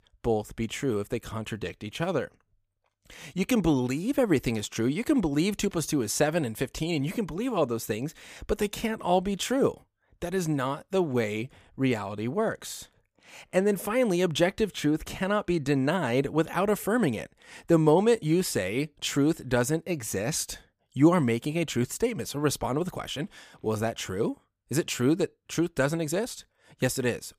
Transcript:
Both be true if they contradict each other. You can believe everything is true. You can believe 2 plus 2 is 7 and 15, and you can believe all those things, but they can't all be true. That is not the way reality works. And then finally, objective truth cannot be denied without affirming it. The moment you say truth doesn't exist, you are making a truth statement. So respond with the question Well, is that true? Is it true that truth doesn't exist? Yes, it is.